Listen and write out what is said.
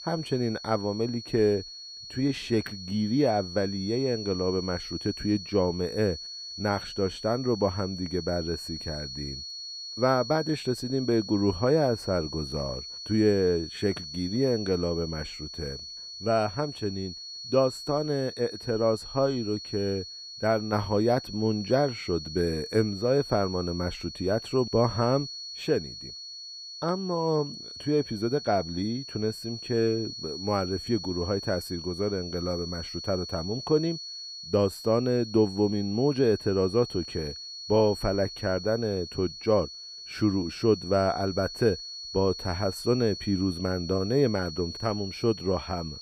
همچنین عواملی که توی شکلگیری اولیه انقلاب مشروطه توی جامعه نقش داشتن رو با همدیگه بررسی کردیم و بعدش رسیدیم به گروه های اثرگذار توی شکلگیری انقلاب مشروطه و همچنین داستان اعتراض هایی رو که در نهایت منجر شد به امضای فرمان مشروطیت رو با هم شنیدیم اما توی اپیزود قبلی تونستیم که معرفی گروه های تأثیرگذار انقلاب مشروطه رو تموم کنیم داستان دومین موج اعتراضاتو که با فلک کردن تجار شروع شد و البته با تحسن پیروزمندانه مردم تموم شد را هم